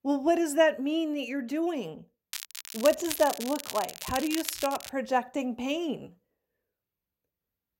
Well, what does that mean that you're doing? What does that look like? How do you stop projecting pain?